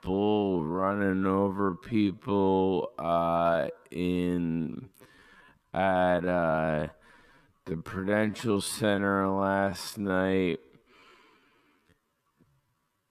bull running over people uh in at uh the Prudential Center last night.